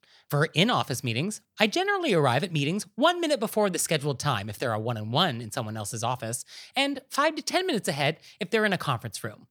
For in office meetings, I generally arrive at meetings one minute before the scheduled time if there are one on one in someone else's office, and five to ten minutes ahead if they're in a conference room.